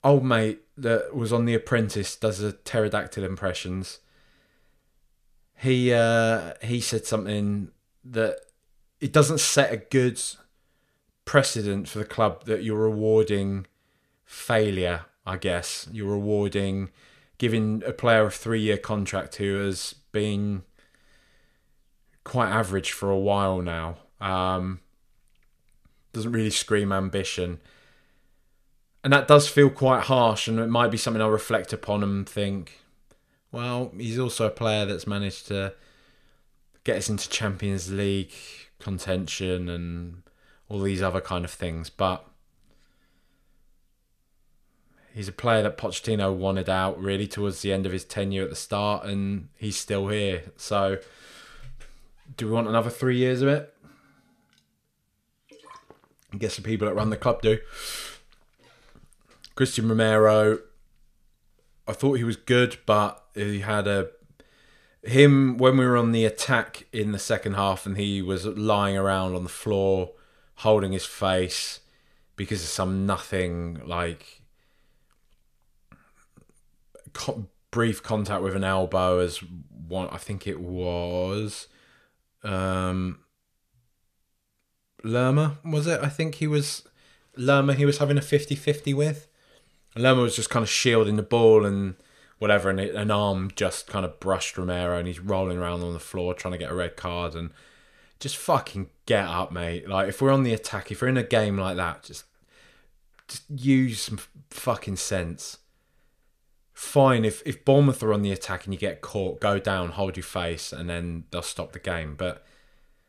Old mate that was on The Apprentice does a pterodactyl impressions. He uh, he said something that it doesn't set a good precedent for the club that you're awarding failure, I guess. You're rewarding giving a player a three-year contract who has been quite average for a while now. Um doesn't really scream ambition. And that does feel quite harsh, and it might be something I'll reflect upon and think well, he's also a player that's managed to get us into Champions League contention and all these other kind of things. But he's a player that Pochettino wanted out really towards the end of his tenure at the start, and he's still here. So, do we want another three years of it? I guess the people that run the club do. Christian Romero, I thought he was good, but he had a. Him, when we were on the attack in the second half, and he was lying around on the floor holding his face because of some nothing, like. Brief contact with an elbow, as one, I think it was. Um lerma was it i think he was lerma he was having a 50-50 with and lerma was just kind of shielding the ball and whatever and it, an arm just kind of brushed romero and he's rolling around on the floor trying to get a red card and just fucking get up mate like if we're on the attack if we're in a game like that just, just use some fucking sense fine if, if Bournemouth are on the attack and you get caught go down hold your face and then they'll stop the game but